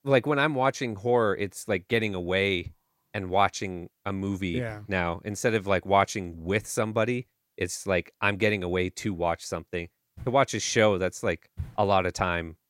uh like when i'm watching horror it's like getting away and watching a movie yeah. now. Instead of like watching with somebody, it's like I'm getting away to watch something. To watch a show, that's like a lot of time